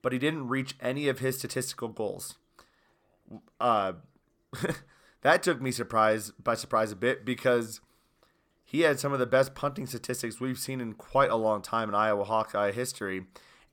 But he didn't reach any of his statistical goals. Uh that took me surprise by surprise a bit because he had some of the best punting statistics we've seen in quite a long time in Iowa Hawkeye history,